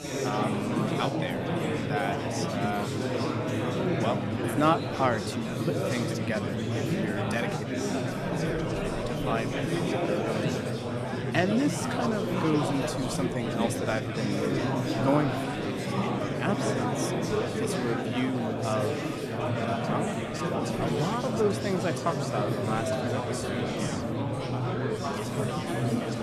um, out there that, uh, well, it's not hard to put things together if you're dedicated enough to find people and ruin them. And this kind of goes into something else that I've been going through in my absence is a review of well, a lot of those things I talked about in the last few episodes.